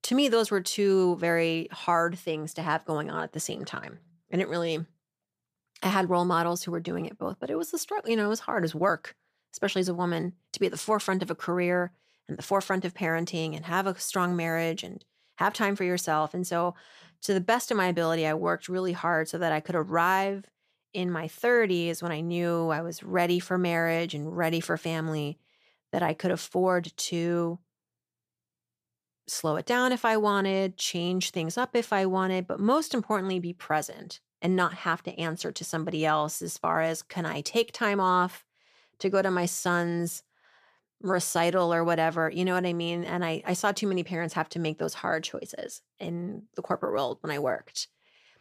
to me, those were two very hard things to have going on at the same time. And it really I had role models who were doing it both, but it was the struggle, you know, it was hard as work, especially as a woman, to be at the forefront of a career and the forefront of parenting and have a strong marriage and. Have time for yourself. And so, to the best of my ability, I worked really hard so that I could arrive in my 30s when I knew I was ready for marriage and ready for family, that I could afford to slow it down if I wanted, change things up if I wanted, but most importantly, be present and not have to answer to somebody else as far as can I take time off to go to my son's recital or whatever you know what i mean and i i saw too many parents have to make those hard choices in the corporate world when i worked